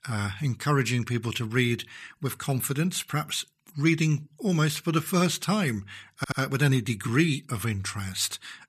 encouraging people to read with confidence, perhaps. Reading almost for the first time uh, with any degree of interest.